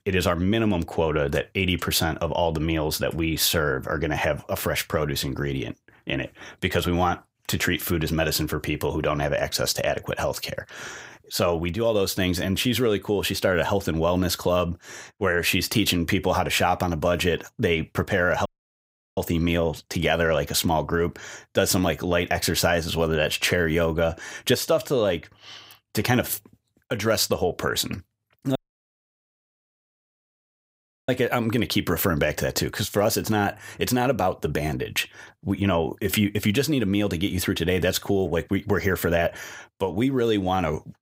it is our minimum quota that eighty percent of all the meals that we serve are going to have a fresh produce ingredient in it, because we want. To treat food as medicine for people who don't have access to adequate health care. So we do all those things and she's really cool. She started a health and wellness club where she's teaching people how to shop on a budget. They prepare a healthy meal together like a small group, does some like light exercises, whether that's chair yoga, just stuff to like to kind of address the whole person. Like I, I'm gonna keep referring back to that too, because for us it's not it's not about the bandage. We, you know, if you if you just need a meal to get you through today, that's cool. Like we, we're here for that, but we really wanna